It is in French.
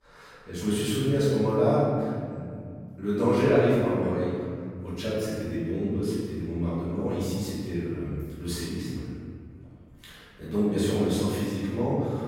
Et je me suis souvenu à ce moment-là. Le danger arrive par l'oreille. Au Tchad, c'était des bombes, c'était des bombardements. Ici, c'était le, le séisme. Et donc, bien sûr, on le sent physiquement,